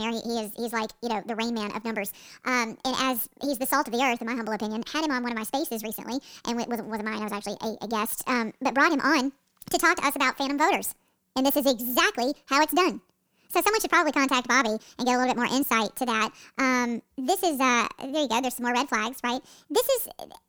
He, he is, he's like, you know, the Rain man of numbers. Um, and as he's the salt of the earth, in my humble opinion, had him on one of my spaces recently and w- was, wasn't mine. I was actually a, a guest, um, but brought him on to talk to us about phantom voters. And this is exactly how it's done. So someone should probably contact Bobby and get a little bit more insight to that. Um, this is, uh, there you go. There's some more red flags, right? This is.